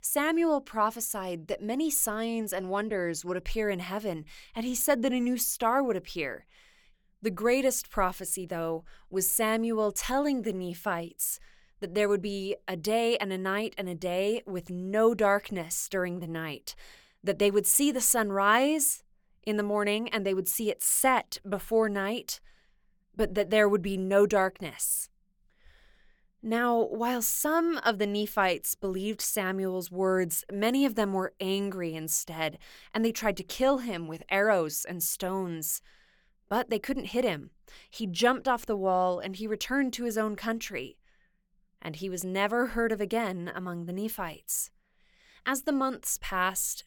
Samuel prophesied that many signs and wonders would appear in heaven, and he said that a new star would appear. The greatest prophecy, though, was Samuel telling the Nephites that there would be a day and a night and a day with no darkness during the night, that they would see the sun rise in the morning and they would see it set before night, but that there would be no darkness. Now, while some of the Nephites believed Samuel's words, many of them were angry instead, and they tried to kill him with arrows and stones. But they couldn't hit him. He jumped off the wall and he returned to his own country. And he was never heard of again among the Nephites. As the months passed,